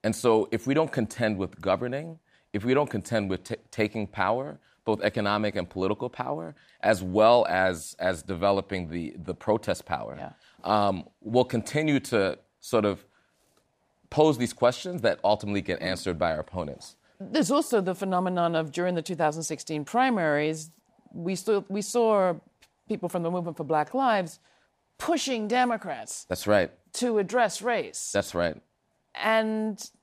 And so if we don't contend with governing, if we don't contend with t- taking power, both economic and political power, as well as, as developing the the protest power, yeah. um, we'll continue to sort of pose these questions that ultimately get answered by our opponents. There's also the phenomenon of during the 2016 primaries, we, still, we saw people from the Movement for Black Lives pushing Democrats- That's right. To address race. That's right. And